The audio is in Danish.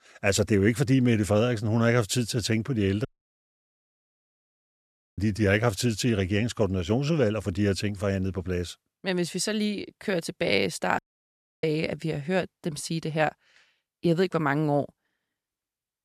Altså, det er jo ikke fordi, Mette Frederiksen, hun har ikke haft tid til at tænke på de ældre, fordi de har ikke haft tid til i og fordi de har tænkt forhandlet på plads. Men hvis vi så lige kører tilbage i starten, sagde, at vi har hørt dem sige det her, jeg ved ikke hvor mange år.